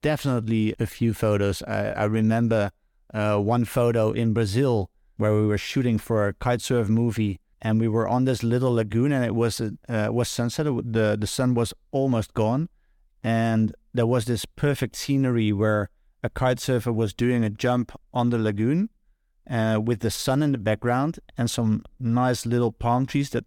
definitely a few photos. I, I remember uh, one photo in Brazil where we were shooting for a kitesurf movie, and we were on this little lagoon, and it was uh, it was sunset. the The sun was almost gone. And there was this perfect scenery where a kite surfer was doing a jump on the lagoon uh, with the sun in the background and some nice little palm trees that